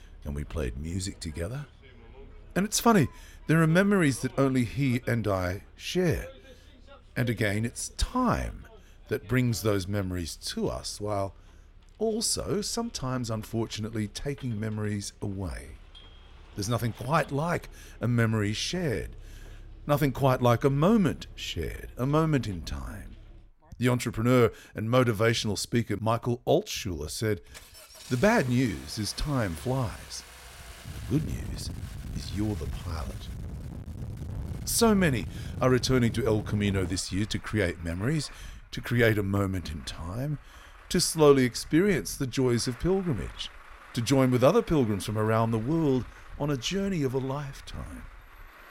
and we played music together. And it's funny, there are memories that only he and I share. And again, it's time that brings those memories to us while also sometimes, unfortunately, taking memories away. There's nothing quite like a memory shared, nothing quite like a moment shared, a moment in time. The entrepreneur and motivational speaker Michael Altschuler said The bad news is time flies. The good news is you're the pilot. So many are returning to El Camino this year to create memories, to create a moment in time, to slowly experience the joys of pilgrimage, to join with other pilgrims from around the world. On a journey of a lifetime.